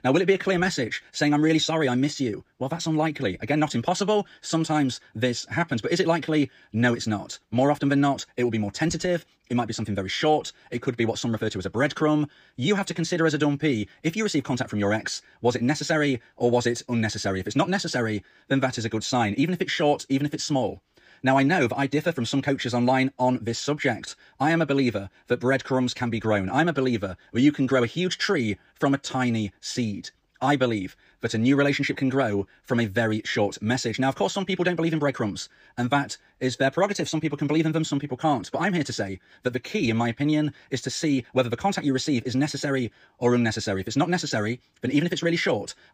Now, will it be a clear message saying, I'm really sorry, I miss you? well that's unlikely again not impossible sometimes this happens but is it likely no it's not more often than not it will be more tentative it might be something very short it could be what some refer to as a breadcrumb you have to consider as a dumpee if you receive contact from your ex was it necessary or was it unnecessary if it's not necessary then that is a good sign even if it's short even if it's small now, I know that I differ from some coaches online on this subject. I am a believer that breadcrumbs can be grown. I'm a believer that you can grow a huge tree from a tiny seed. I believe that a new relationship can grow from a very short message. Now, of course, some people don't believe in breadcrumbs and that is their prerogative. Some people can believe in them, some people can't. But I'm here to say that the key, in my opinion, is to see whether the contact you receive is necessary or unnecessary. If it's not necessary, then even if it's really short,